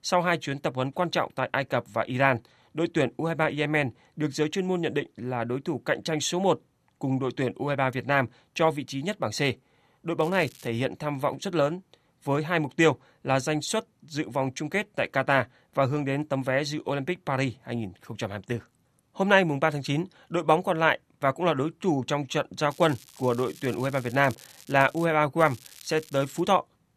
Sau hai chuyến tập huấn quan trọng tại Ai Cập và Iran, đội tuyển U23 Yemen được giới chuyên môn nhận định là đối thủ cạnh tranh số 1 cùng đội tuyển U23 Việt Nam cho vị trí nhất bảng C. Đội bóng này thể hiện tham vọng rất lớn với hai mục tiêu là danh suất dự vòng chung kết tại Qatar và hướng đến tấm vé dự Olympic Paris 2024. Hôm nay mùng 3 tháng 9, đội bóng còn lại và cũng là đối thủ trong trận gia quân của đội tuyển U23 Việt Nam là U23 Guam sẽ tới Phú Thọ